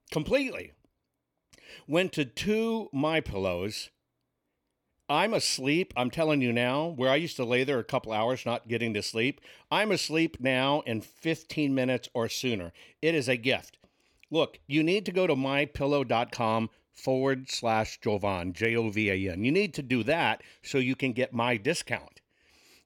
completely, went to two my pillows. I'm asleep. I'm telling you now, where I used to lay there a couple hours, not getting to sleep, I'm asleep now in 15 minutes or sooner. It is a gift. Look, you need to go to mypillow.com forward slash Jovan, J O V A N. You need to do that so you can get my discount.